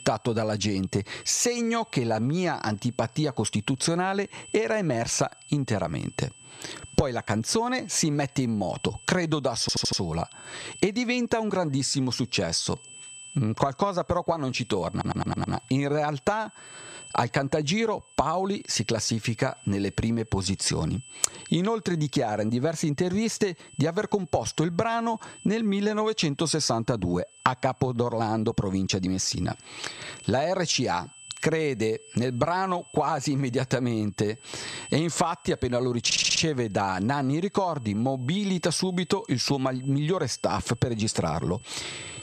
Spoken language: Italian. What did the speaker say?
dalla gente, segno che la mia antipatia costituzionale era emersa interamente. Poi la canzone si mette in moto, credo da sola, e diventa un grandissimo successo. Mm, qualcosa però qua non ci torna. In realtà al cantagiro Paoli si classifica nelle prime posizioni. Inoltre dichiara in diverse interviste di aver composto il brano nel 1962 a Capodorlando, provincia di Messina. La RCA crede nel brano quasi immediatamente e infatti, appena lo riceve da Nanni Ricordi, mobilita subito il suo migliore staff per registrarlo.